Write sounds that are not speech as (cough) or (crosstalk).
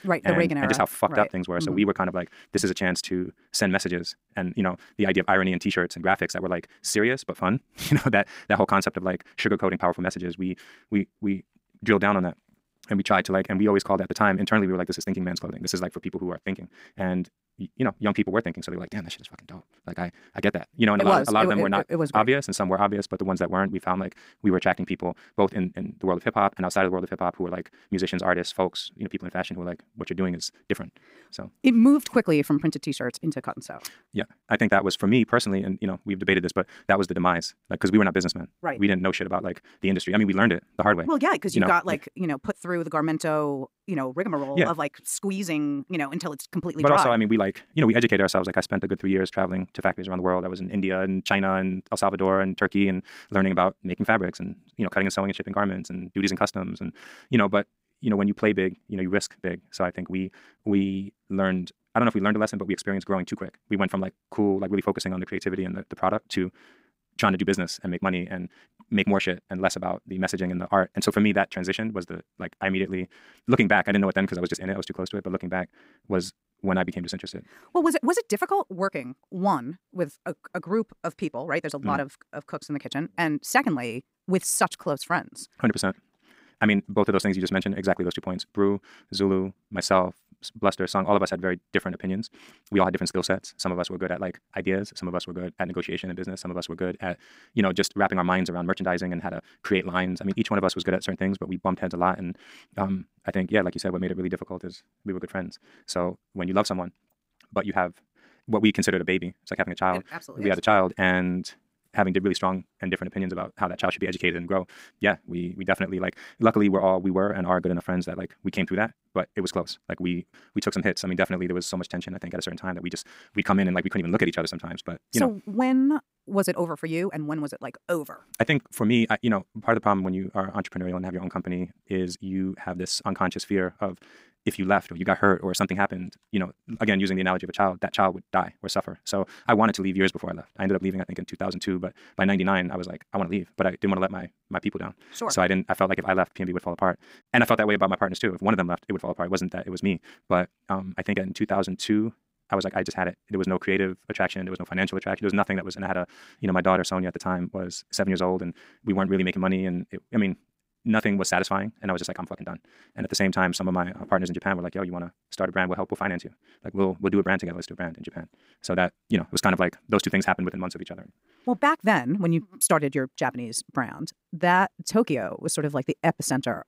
right? And, the Reagan era, and just how fucked right. up things were. Mm-hmm. So we were kind of like, this is a chance to send messages, and you know, the idea of irony and t-shirts and graphics that were like serious but fun. (laughs) you know that that whole concept of like sugarcoating powerful messages. We we we drilled down on that and we tried to like, and we always called at the time internally, we were like, this is thinking man's clothing. This is like for people who are thinking. And, y- you know, young people were thinking. So they were like, damn, that shit is fucking dope. Like, I I get that, you know, and it a lot, of, a lot it, of them it, were not it, it was obvious and some were obvious, but the ones that weren't, we found like we were attracting people both in, in the world of hip-hop and outside of the world of hip-hop, who are like musicians, artists, folks, you know, people in fashion who are like, what you're doing is different. so it moved quickly from printed t-shirts into cotton sew. yeah, i think that was for me personally, and you know, we've debated this, but that was the demise, like, because we were not businessmen, right? we didn't know shit about like the industry. i mean, we learned it the hard way. well, yeah, because you, you know, got like, we, you know, put through the garmento. You know, rigmarole yeah. of like squeezing, you know, until it's completely but dry. But also, I mean, we like, you know, we educate ourselves. Like, I spent a good three years traveling to factories around the world. I was in India and China and El Salvador and Turkey and learning about making fabrics and, you know, cutting and sewing and shipping garments and duties and customs. And, you know, but, you know, when you play big, you know, you risk big. So I think we, we learned. I don't know if we learned a lesson, but we experienced growing too quick. We went from like cool, like really focusing on the creativity and the, the product to trying to do business and make money and make more shit and less about the messaging and the art. And so for me, that transition was the like I immediately looking back. I didn't know it then because I was just in it. I was too close to it. But looking back was when I became disinterested. Well, was it was it difficult working one? with a, a group of people right there's a lot mm-hmm. of of cooks in the kitchen and secondly with such close friends 100% i mean both of those things you just mentioned exactly those two points brew zulu myself bluster song all of us had very different opinions we all had different skill sets some of us were good at like ideas some of us were good at negotiation and business some of us were good at you know, just wrapping our minds around merchandising and how to create lines. I mean, each one of us was good at certain things, but we bumped heads a lot. And um, I think, yeah, like you said, what made it really difficult is we were good friends. So when you love someone, but you have what we considered a baby, it's like having a child. And absolutely. We absolutely. had a child and having did really strong and different opinions about how that child should be educated and grow. Yeah, we, we definitely like luckily we're all we were and are good enough friends that like we came through that, but it was close. Like we we took some hits. I mean definitely there was so much tension, I think, at a certain time that we just we'd come in and like we couldn't even look at each other sometimes. But you so know So when was it over for you and when was it like over? I think for me, I you know, part of the problem when you are entrepreneurial and have your own company is you have this unconscious fear of if you left or you got hurt or something happened you know again using the analogy of a child that child would die or suffer so i wanted to leave years before i left i ended up leaving i think in 2002 but by 99 i was like i want to leave but i didn't want to let my my people down sure so i didn't i felt like if i left pmb would fall apart and i felt that way about my partners too if one of them left it would fall apart it wasn't that it was me but um, I think in 2002, I was like, I just had it. There was no creative attraction. There was no financial attraction. There was nothing that was. And I had a, you know, my daughter, Sonia, at the time was seven years old, and we weren't really making money. And it, I mean, nothing was satisfying. And I was just like, I'm fucking done. And at the same time, some of my uh, partners in Japan were like, yo, you wanna start a brand? We'll help, we'll finance you. Like, we'll, we'll do a brand together. Let's do a brand in Japan so that you know it was kind of like those two things happened within months of each other well back then when you started your japanese brand that tokyo was sort of like the epicenter